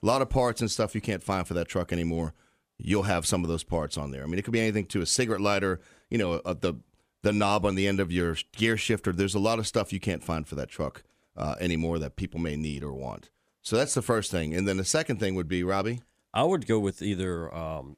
a lot of parts and stuff you can't find for that truck anymore you'll have some of those parts on there I mean it could be anything to a cigarette lighter you know a, the the knob on the end of your gear shifter there's a lot of stuff you can't find for that truck uh, anymore that people may need or want so that's the first thing and then the second thing would be Robbie I would go with either um